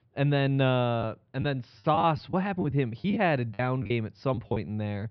and then uh, and then Sauce. What happened with him? He had a down game at some point in there.